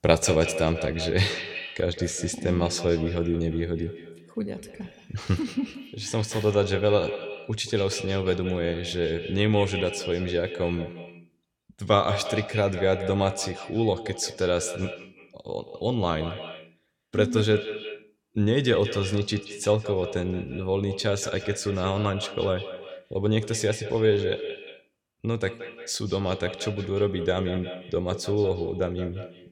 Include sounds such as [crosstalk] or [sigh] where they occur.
pracovať tam, takže každý systém mm. mal svoje výhody, nevýhody. Chudiatka. že [laughs] som chcel dodať, že veľa učiteľov si neuvedomuje, že nemôžu dať svojim žiakom dva až trikrát viac domácich úloh, keď sú teraz on- online. Pretože nejde o to zničiť celkovo ten voľný čas, aj keď sú na online škole, lebo niekto si asi povie, že no tak sú doma, tak čo budú robiť, dám im domácu úlohu, dám im